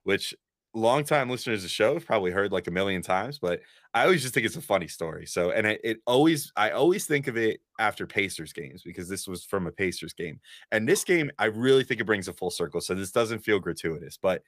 which longtime listeners of the show have probably heard like a million times, but I always just think it's a funny story. So, and it, it always, I always think of it after Pacers games because this was from a Pacers game. And this game, I really think it brings a full circle. So this doesn't feel gratuitous, but